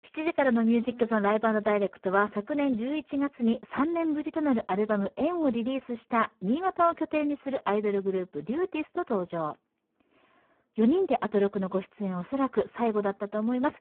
時からのミュージックゾーンライブダイレクトは昨年11月に3年ぶりとなるアルバム、EN、をリリースした新潟を拠点にするアイドルグループデューティスと登場。4人でアトロクのご出演おそらく最後だったと思いま